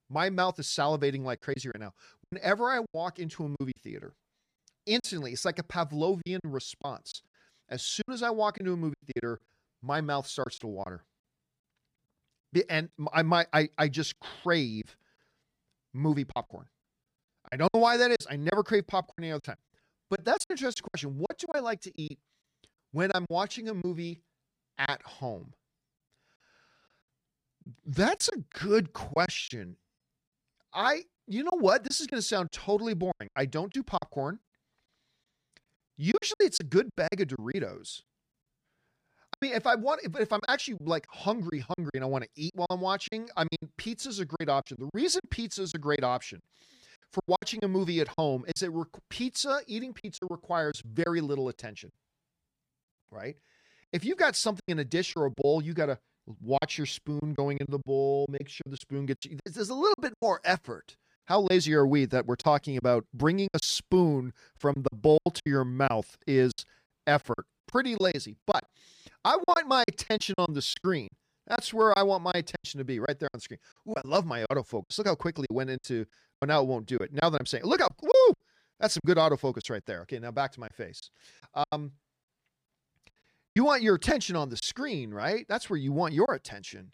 my mouth is salivating like crazy right now whenever i walk into a movie theater Instantly, it's like a Pavlovian response. As soon as I walk into a movie theater, my mouth starts to water, and I, my, I, I just crave movie popcorn. I don't know why that is. I never crave popcorn any other time. But that's an interesting question. What do I like to eat when I'm watching a movie at home? That's a good question. I, you know what? This is going to sound totally boring. I don't do popcorn. Usually it's a good bag of doritos. I mean if I want if, if I'm actually like hungry hungry and I want to eat while I'm watching, I mean pizza is a great option. The reason pizza is a great option for watching a movie at home is that re- pizza eating pizza requires very little attention. Right? If you've got something in a dish or a bowl, you got to watch your spoon going into the bowl, make sure the spoon gets there's, there's a little bit more effort. How lazy are we that we're talking about bringing a spoon from the bowl to your mouth is effort? Pretty lazy. But I want my attention on the screen. That's where I want my attention to be, right there on the screen. Ooh, I love my autofocus. Look how quickly it went into. Oh, now it won't do it. Now that I'm saying, look how, woo! That's some good autofocus right there. Okay, now back to my face. Um, you want your attention on the screen, right? That's where you want your attention.